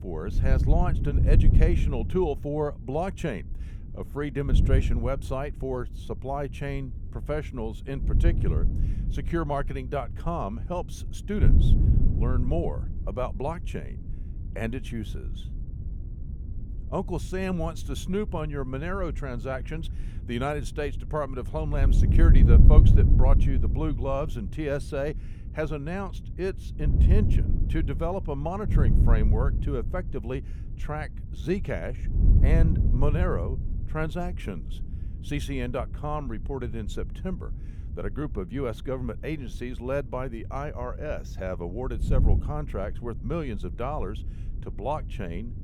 has launched an educational tool for blockchain, a free demonstration website for supply chain professionals in particular. SecureMarketing.com helps students learn more about blockchain and its uses. Uncle Sam wants to snoop on your Monero transactions. The United States Department of Homeland Security, the folks that brought you the blue gloves and TSA, has announced its intention to develop a monitoring framework to effectively track Zcash and Monero transactions. CCN.com reported in September that a group of U.S. government agencies, led by the IRS, have awarded several contracts worth millions of dollars to blockchain